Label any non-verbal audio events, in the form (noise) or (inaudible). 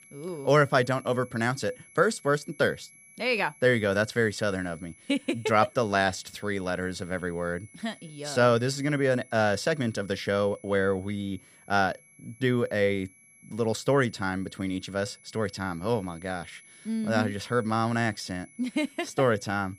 or if I don't overpronounce it, First, Worst, and Thirst. There you go, there you go, that's very southern of me. (laughs) Drop the last three letters of every word. (laughs) so, this is gonna be a uh, segment of the show where we uh, do a Little story time between each of us. Story time. Oh my gosh! Mm. Well, I just heard my own accent. (laughs) story time,